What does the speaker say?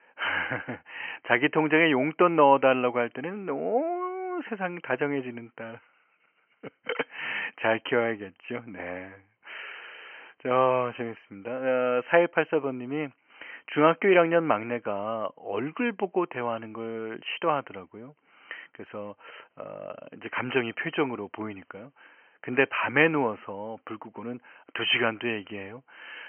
자기 통장에 용돈 넣어달라고 할 때는, 오, 세상 다정해지는 딸. 잘 키워야겠죠. 네. 자, 재밌습니다. 4일8 4번님이 중학교 1학년 막내가 얼굴 보고 대화하는 걸 싫어하더라고요. 그래서 어, 이제 감정이 표정으로 보이니까요. 근데 밤에 누워서 불 끄고는 두 시간도 얘기해요.